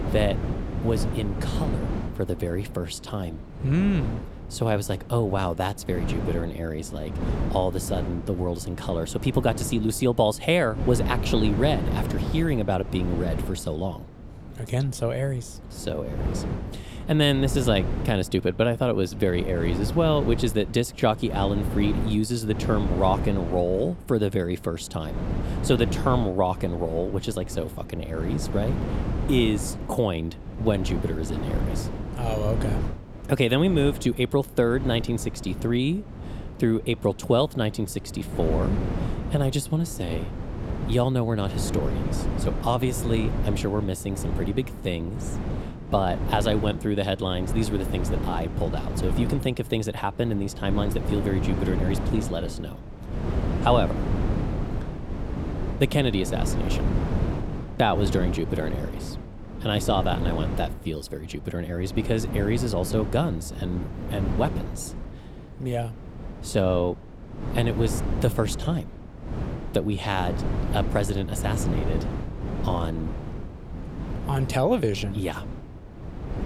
that was in color for the very first time. Mm. So I was like, oh, wow, that's very Jupiter and Aries like, all of a sudden the world is in color. So people got to see Lucille Ball's hair was actually red after hearing about it being red for so long. Again, so Aries. So Aries. And then this is like kind of stupid, but I thought it was very Aries as well, which is that disc jockey Alan Freed uses the term rock and roll for the very first time. So the term rock and roll, which is like so fucking Aries, right? Is coined when Jupiter is in Aries. Oh, okay. Okay, then we move to April 3rd, 1963 through April 12th, 1964. And I just want to say, y'all know we're not historians. So obviously, I'm sure we're missing some pretty big things but as i went through the headlines these were the things that i pulled out so if you can think of things that happened in these timelines that feel very jupiter and aries please let us know however the kennedy assassination that was during jupiter and aries and i saw that and i went that feels very jupiter and aries because aries is also guns and, and weapons yeah so and it was the first time that we had a president assassinated on on television yeah